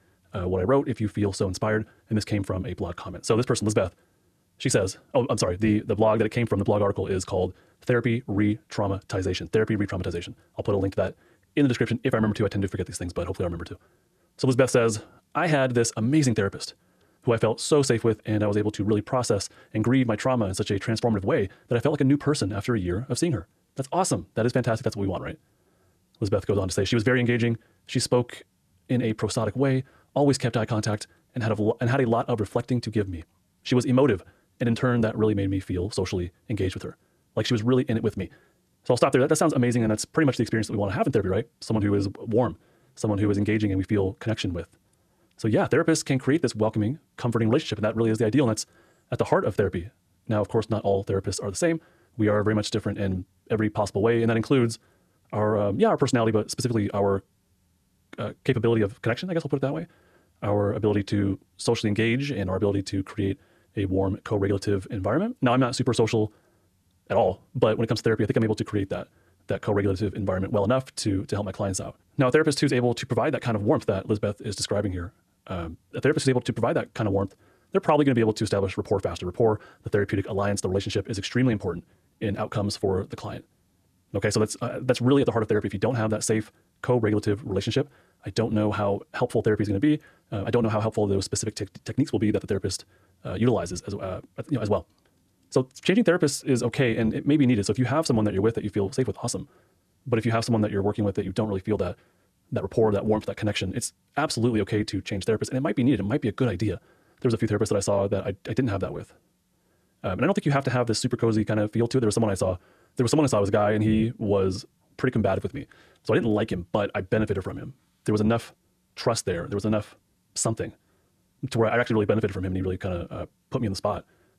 uh, what I wrote, if you feel so inspired. And this came from a blog comment. So this person, Lizbeth, she says, oh, I'm sorry, the, the blog that it came from, the blog article is called Therapy Retraumatization, Therapy Retraumatization. I'll put a link to that in the description if I remember to. I tend to forget these things, but hopefully I remember to. So, Lizbeth says, I had this amazing therapist who I felt so safe with, and I was able to really process and grieve my trauma in such a transformative way that I felt like a new person after a year of seeing her. That's awesome. That is fantastic. That's what we want, right? Lizbeth goes on to say, she was very engaging. She spoke. In a prosodic way, always kept eye contact and had a lo- and had a lot of reflecting to give me. She was emotive and in turn that really made me feel socially engaged with her like she was really in it with me so I'll stop there that, that sounds amazing and that's pretty much the experience that we want to have in therapy right Someone who is warm, someone who is engaging and we feel connection with. So yeah, therapists can create this welcoming. Comforting relationship. And that really is the ideal. And that's at the heart of therapy. Now, of course, not all therapists are the same. We are very much different in every possible way. And that includes our, um, yeah, our personality, but specifically our uh, capability of connection, I guess I'll put it that way, our ability to socially engage and our ability to create. A warm co-regulative environment. Now I'm not super social at all, but when it comes to therapy, I think I'm able to create that, that co-regulative environment well enough to, to help my clients out. Now a therapist who's able to provide that kind of warmth that Lizbeth is describing here, um, a therapist who's able to provide that kind of warmth, they're probably going to be able to establish rapport faster. Rapport the therapeutic alliance, the relationship, is extremely important in outcomes for the client. Okay, so that's uh, that's really at the heart of therapy. If you don't have that safe, co-regulative relationship, I don't know how helpful therapy is going to be. Uh, I don't know how helpful those specific te- techniques will be that the therapist uh, utilizes as uh, you know as well. So changing therapists is okay and it may be needed. So if you have someone that you're with that you feel safe with, awesome. But if you have someone that you're working with that you don't really feel that that rapport, that warmth, that connection, it's absolutely okay to change therapists. And it might be needed. It might be a good idea. There was a few therapists that I saw that I, I didn't have that with. Um, and I don't think you have to have this super cozy kind of feel to it. There was someone I saw. There was someone I saw. It was a guy, and he was pretty combative with me. So I didn't like him, but I benefited from him. There was enough trust there. There was enough something to where I actually really benefited from him, and he really kind of uh, put me in the spot